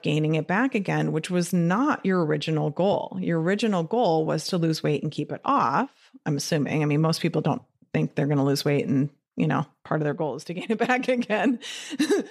gaining it back again, which was not your original goal. Your original goal was to lose weight and keep it off. I'm assuming. I mean, most people don't think they're going to lose weight and you know, part of their goal is to gain it back again.